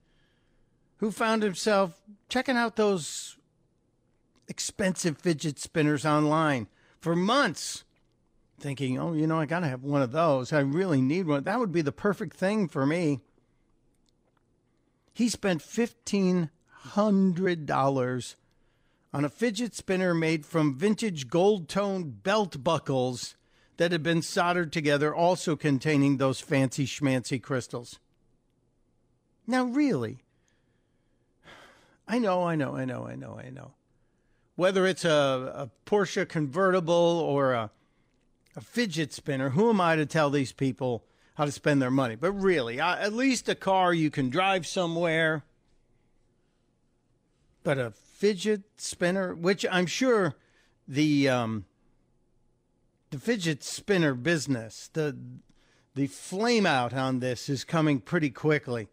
who found himself checking out those expensive fidget spinners online for months, thinking, oh, you know, I got to have one of those. I really need one. That would be the perfect thing for me. He spent $1,500 on a fidget spinner made from vintage gold toned belt buckles that had been soldered together, also containing those fancy schmancy crystals. Now, really, I know, I know, I know, I know, I know. Whether it's a, a Porsche convertible or a, a fidget spinner, who am I to tell these people? how to spend their money. But really, at least a car you can drive somewhere. But a fidget spinner, which I'm sure the um, the fidget spinner business, the the flame out on this is coming pretty quickly.